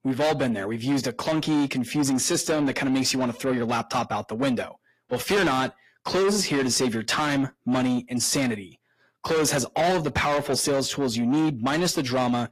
we've all been there. We've used a clunky, confusing system that kind of makes you wanna throw your laptop out the window. Well, fear not, Close is here to save your time, money, and sanity. Close has all of the powerful sales tools you need, minus the drama.